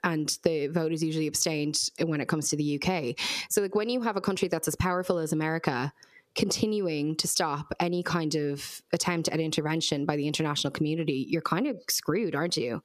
and the vote is usually abstained when it comes to the u k so like when you have a country that's as powerful as America continuing to stop any kind of attempt at intervention by the international community, you're kind of screwed, aren't you